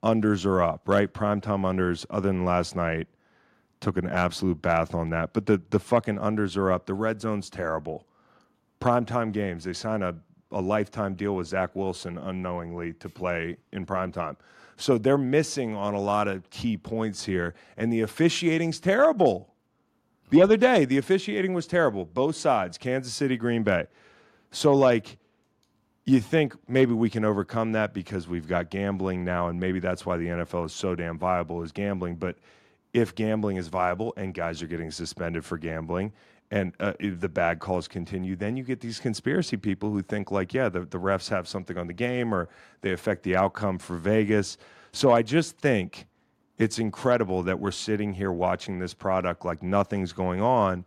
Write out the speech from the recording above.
Unders are up, right? Primetime unders, other than last night, took an absolute bath on that. But the the fucking unders are up. The red zone's terrible. Primetime games. They signed a a lifetime deal with Zach Wilson unknowingly to play in primetime. So they're missing on a lot of key points here. And the officiating's terrible. The other day, the officiating was terrible. Both sides, Kansas City, Green Bay. So like you think maybe we can overcome that because we've got gambling now, and maybe that's why the NFL is so damn viable is gambling. But if gambling is viable and guys are getting suspended for gambling and uh, the bad calls continue, then you get these conspiracy people who think, like, yeah, the, the refs have something on the game or they affect the outcome for Vegas. So I just think it's incredible that we're sitting here watching this product like nothing's going on.